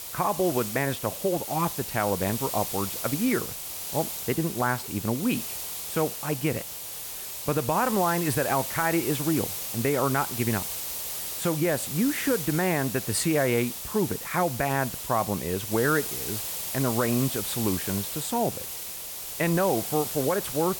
Kabul would manage to hold off the Taliban for upwards of a year. Well, they didn't last even a week. So I get it. But the bottom line is that al-Qaeda is real, and they are not giving up. So yes, you should demand that the CIA prove it, how bad the problem is, where it is, and the range of solutions to solve it. And no, for, for what it's